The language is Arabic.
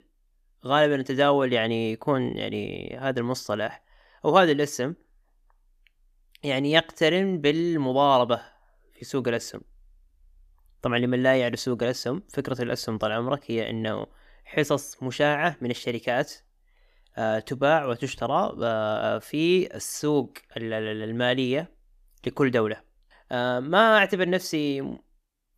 غالبا التداول يعني يكون يعني هذا المصطلح او هذا الاسم يعني يقترن بالمضاربة في سوق الاسهم طبعا اللي لا يعرف يعني سوق الاسهم فكرة الاسهم طال عمرك هي انه حصص مشاعة من الشركات تباع وتشترى في السوق المالية لكل دولة ما أعتبر نفسي